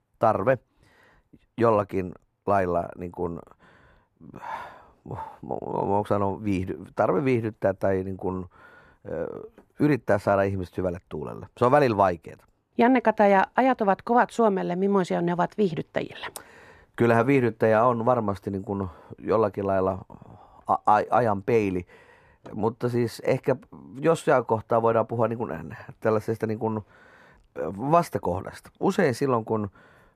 Tarve jollakin lailla niin kun, sanonut, viihdy, tarve viihdyttää tai niin kun, yrittää saada ihmiset hyvälle tuulelle. Se on välillä vaikeaa. Janne kataja ja ajat ovat kovat Suomelle, Mimmoisia ne ovat viihdyttäjille? Kyllähän viihdyttäjä on varmasti niin kun, jollakin lailla a- ajan peili. Mutta siis ehkä jos jossain kohtaa voidaan puhua niin tällaisesta niin vastakohdasta. Usein silloin, kun